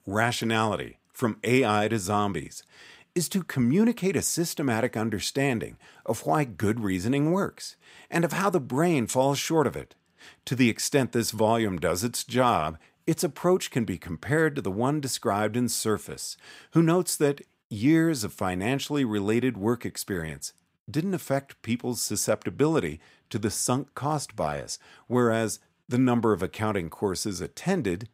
rationality from AI to zombies is to communicate a systematic understanding of why good reasoning works and of how the brain falls short of it. To the extent this volume does its job, its approach can be compared to the one described in Surface, who notes that years of financially related work experience didn't affect people's susceptibility to the sunk cost bias, whereas the number of accounting courses attended